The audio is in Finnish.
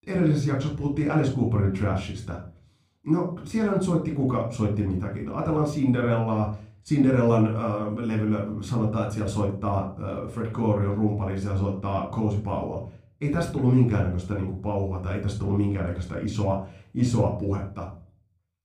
edellisessä jaksossa puhuttiin Alice Cooperin trashista. No, siellä nyt soitti kuka soitti mitäkin. Ajatellaan Sinderellan Cinderella, äh, levyllä, sanotaan, että siellä soittaa äh, Fred Corey Rumpali, siellä soittaa Cozy Powell ei tästä tullut minkäännäköistä niin kuin, pauhua tai ei tästä tullut minkäännäköistä isoa, isoa puhetta.